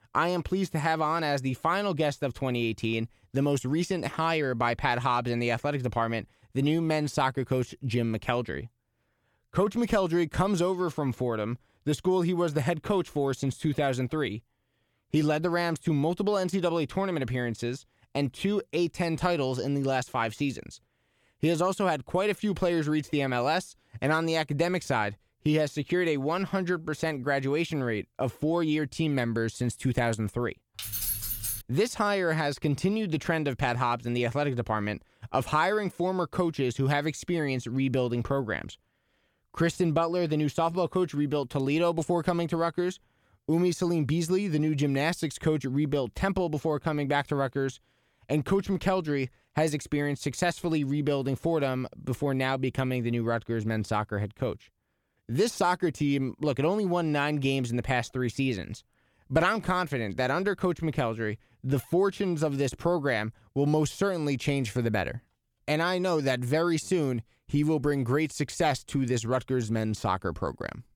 I am pleased to have on as the final guest of 2018, the most recent hire by Pat Hobbs in the athletics department, the new men's soccer coach Jim McKeldry. Coach McKeldry comes over from Fordham, the school he was the head coach for since 2003. He led the Rams to multiple NCAA tournament appearances and two A 10 titles in the last five seasons. He has also had quite a few players reach the MLS, and on the academic side, he has secured a 100% graduation rate of four year team members since 2003. This hire has continued the trend of Pat Hobbs in the athletic department of hiring former coaches who have experienced rebuilding programs. Kristen Butler, the new softball coach, rebuilt Toledo before coming to Rutgers. Umi Salim Beasley, the new gymnastics coach, rebuilt Temple before coming back to Rutgers. And Coach McKeldry has experienced successfully rebuilding Fordham before now becoming the new Rutgers men's soccer head coach. This soccer team, look, it only won nine games in the past three seasons. But I'm confident that under Coach McKeldry, the fortunes of this program will most certainly change for the better. And I know that very soon he will bring great success to this Rutgers men's soccer program.